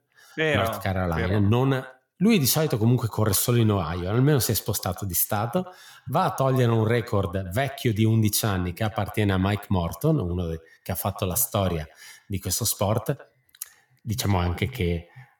Fero, North non, lui di solito comunque corre solo in Ohio, almeno si è spostato di stato, va a togliere un record vecchio di 11 anni che appartiene a Mike Morton, uno che ha fatto la storia di questo sport, diciamo anche che